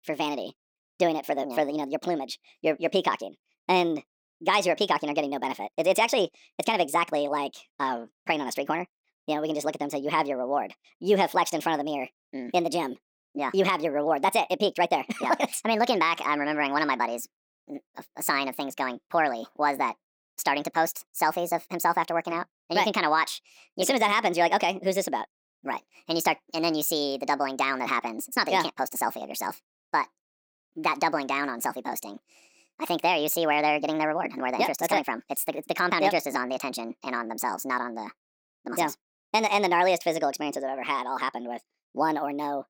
for vanity, doing it for the yeah. for the you know, your plumage, your your peacocking. And guys who are peacocking are getting no benefit. it's, it's actually it's kind of exactly like uh praying on a street corner. You know, we can just look at them and say you have your reward. You have flexed in front of the mirror mm. in the gym. Yeah. You have your reward. That's it. It peaked right there. Yeah. I mean, looking back, I'm remembering one of my buddies a, f- a sign of things going poorly was that starting to post selfies of himself after working out. And right. you can kind of watch you As can- soon as that happens, you're like, "Okay, who's this about?" Right and you start and then you see the doubling down that happens it's not that yeah. you can't post a selfie of yourself but that doubling down on selfie posting i think there you see where they're getting their reward and where the interest yep, is coming it. from it's the it's the compound yep. interest is on the attention and on themselves not on the the muscles yeah. and the and the gnarliest physical experiences i've ever had all happened with one or no